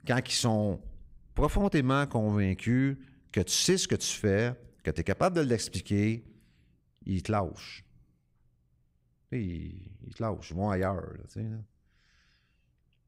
quand ils sont profondément convaincus que tu sais ce que tu fais, que tu es capable de l'expliquer, ils te lâchent. Puis, ils te lâchent. Ils vont ailleurs. Là, là.